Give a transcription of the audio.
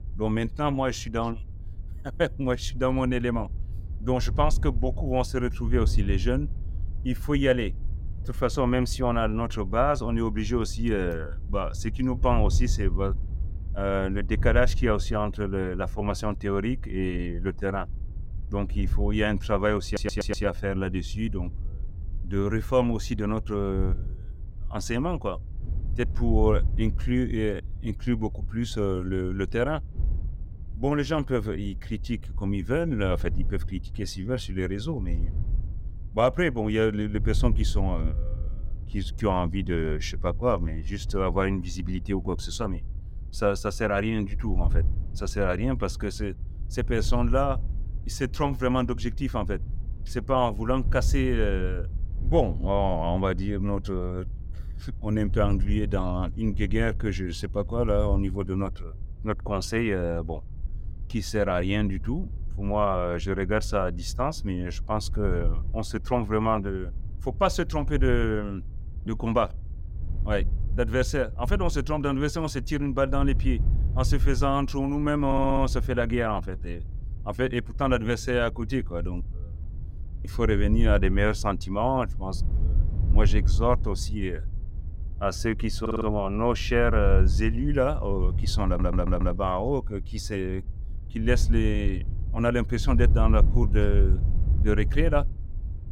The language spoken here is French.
donc maintenant moi je suis dans moi, je suis dans mon élément. Donc, je pense que beaucoup vont se retrouver aussi, les jeunes. Il faut y aller. De toute façon, même si on a notre base, on est obligé aussi. Euh, bah, ce qui nous pend aussi, c'est euh, le décalage qu'il y a aussi entre le, la formation théorique et le terrain. Donc, il, faut, il y a un travail aussi à faire là-dessus. Donc, de réforme aussi de notre enseignement, quoi. Peut-être pour inclure, inclure beaucoup plus euh, le, le terrain. Bon, les gens peuvent ils critiquent comme ils veulent. En fait, ils peuvent critiquer s'ils veulent sur les réseaux. Mais bon, après, bon, il y a les, les personnes qui sont euh, qui, qui ont envie de, je sais pas quoi, mais juste avoir une visibilité ou quoi que ce soit. Mais ça, ça sert à rien du tout, en fait. Ça sert à rien parce que ces ces personnes-là, ils se trompent vraiment d'objectif, en fait. C'est pas en voulant casser euh... bon, on va dire notre, on est un peu dans une guerre que je sais pas quoi là au niveau de notre notre conseil. Euh, bon qui sert à rien du tout pour moi je regarde ça à distance mais je pense que on se trompe vraiment de faut pas se tromper de, de combat ouais d'adversaire en fait on se trompe d'adversaire on se tire une balle dans les pieds en se faisant entre nous mêmes on se fait la guerre en fait et, en fait et pourtant l'adversaire est à côté quoi donc euh, il faut revenir à des meilleurs sentiments je pense que moi j'exhorte aussi à ceux qui sont nos chers élus là qui sont là-bas haut oh, qui s'est qui laisse les... On a l'impression d'être dans la cour de, de récré, là.